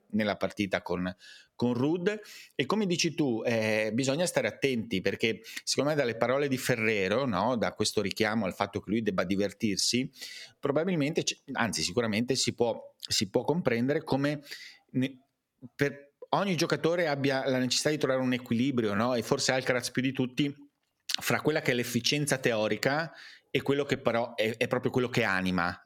nella partita con, con Rood. E come dici tu, eh, bisogna stare attenti perché secondo me dalle parole di Ferrero, no? da questo richiamo al fatto che lui debba divertirsi, probabilmente, c- anzi sicuramente si può, si può comprendere come ne- per... Ogni giocatore abbia la necessità di trovare un equilibrio, no? e forse Alcaraz più di tutti, fra quella che è l'efficienza teorica e quello che però è, è proprio quello che anima